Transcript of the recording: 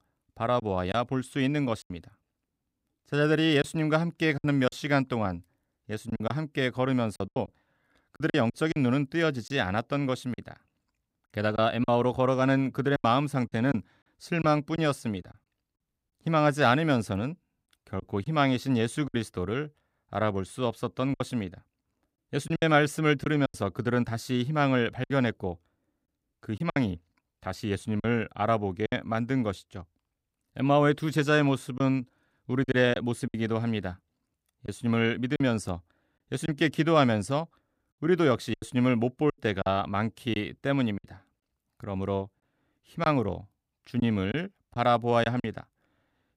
바라보아야 볼수 있는 것입니다. 제자들이 예수님과 함께 가는 몇 시간 동안 예수님과 함께 걸으면서도 그들의 영적인 눈은 띄어지지 않았던 것입니다. 게다가 엠마오로 걸어가는 그들의 마음 상태는 실망뿐이었습니다. 희망하지 않으면서는 결코 희망이신 예수 그리스도를 알아볼 수 없었던 것입니다. 예수님의 말씀을 들으면서 그들은 다시 희망을 발견했고 그 희망이 다시 예수님을 알아보게 만든 것이죠. 엠마오의 두 제자의 모습은 우리들의 모습이기도 합니다. 예수님을 믿으면서 예수님께 기도하면서 우리도 역시 예수님을 못볼 때가 많기 때문입니다. 그러므로 희망으로 주님을 바라보아야 합니다.